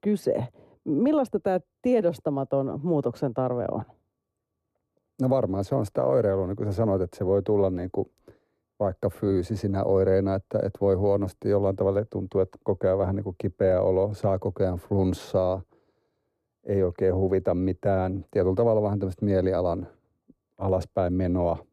kyse. Millaista tämä tiedostamaton muutoksen tarve on? No varmaan se on sitä oireilua, niin kuin sä sanoit, että se voi tulla niin kuin vaikka fyysisinä oireina, että, että, voi huonosti jollain tavalla tuntua, että kokea vähän niin kuin kipeä olo, saa kokea flunssaa, ei oikein huvita mitään. Tietyllä tavalla vähän tämmöistä mielialan alaspäin menoa,